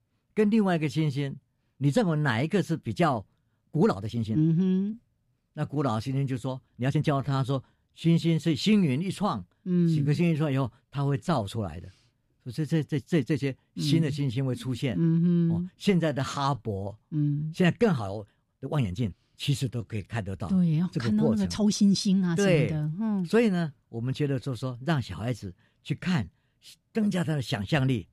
跟另外一个星星，你认为哪一个是比较古老的星星？嗯哼，那古老星星就说，你要先教他说。星星是星云一创，几个星云创以后，它会造出来的，嗯、所以这这这这些新的星星会出现、嗯嗯嗯。哦，现在的哈勃，嗯，现在更好的望远镜其实都可以看得到，对，要看到那个超新星啊对什么的。嗯，所以呢，我们觉得就是说，让小孩子去看，增加他的想象力